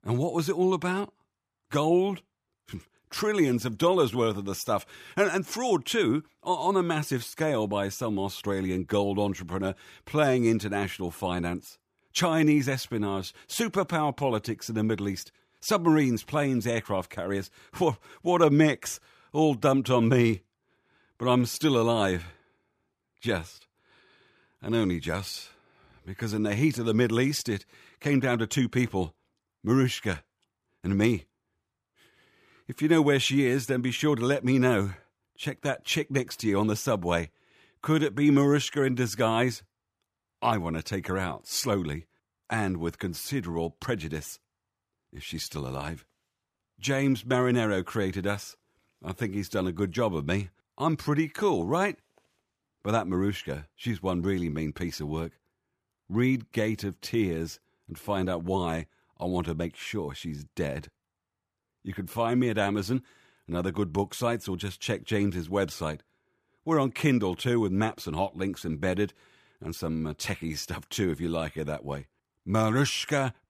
and what was it all about? gold? trillions of dollars' worth of the stuff. And, and fraud, too, on a massive scale by some australian gold entrepreneur playing international finance. chinese espionage, superpower politics in the middle east, submarines, planes, aircraft carriers. what, what a mix. all dumped on me. but i'm still alive. just. and only just. Because in the heat of the Middle East, it came down to two people Marushka and me. If you know where she is, then be sure to let me know. Check that chick next to you on the subway. Could it be Marushka in disguise? I want to take her out slowly and with considerable prejudice, if she's still alive. James Marinero created us. I think he's done a good job of me. I'm pretty cool, right? But that Marushka, she's one really mean piece of work. Read Gate of Tears and find out why I want to make sure she's dead. You can find me at Amazon, and other good book sites, or just check James's website. We're on Kindle too, with maps and hot links embedded, and some techie stuff too, if you like it that way. Marushka